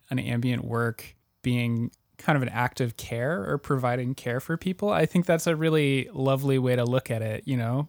an ambient work being kind of an act of care or providing care for people i think that's a really lovely way to look at it you know